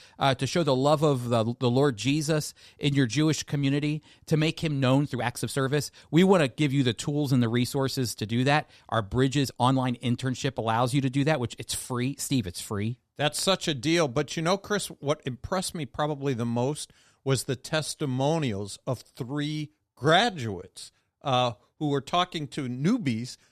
uh, to show the love of the, the Lord Jesus in your Jewish community, to make Him known through acts of service. We want to give you the tools and the resources to do that. Our Bridges online internship allows you to do that, which it's free. Steve, it's free. That's such a deal. But you know, Chris, what impressed me probably the most. Was the testimonials of three graduates uh, who were talking to newbies.